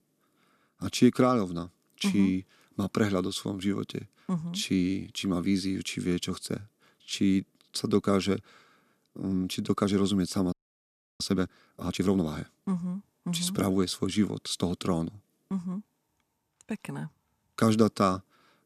A či je kráľovna, či uh-huh. má prehľad o svojom živote, uh-huh. či, či má víziu, či vie, čo chce. Či sa dokáže, či dokáže rozumieť sama sebe a či je v rovnováhe. Uh-huh. Uh-huh. Či spravuje svoj život z toho trónu. Uh-huh. Pekné.